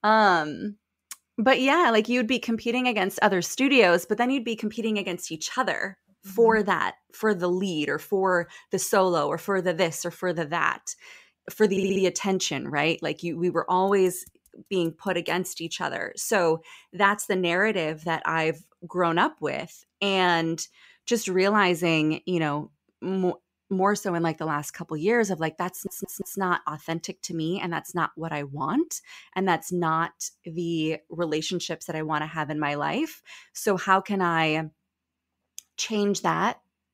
Um but yeah, like you'd be competing against other studios, but then you'd be competing against each other mm-hmm. for that, for the lead or for the solo or for the this or for the that. For the attention, right, like you we were always being put against each other, so that's the narrative that I've grown up with, and just realizing you know- mo- more so in like the last couple years of like that's not authentic to me, and that's not what I want, and that's not the relationships that I want to have in my life. So how can I change that?